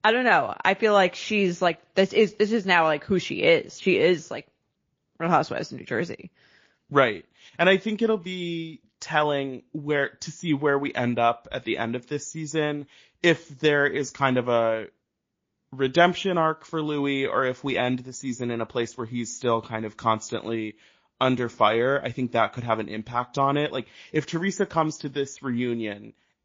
i don't know i feel like she's like this is this is now like who she is she is like real housewives in new jersey right and i think it'll be telling where to see where we end up at the end of this season if there is kind of a redemption arc for louie or if we end the season in a place where he's still kind of constantly under fire i think that could have an impact on it like if teresa comes to this reunion